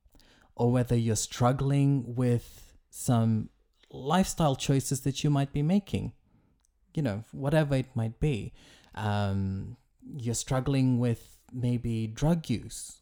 or whether you're struggling with some lifestyle choices that you might be making, you know, whatever it might be, um, you're struggling with maybe drug use,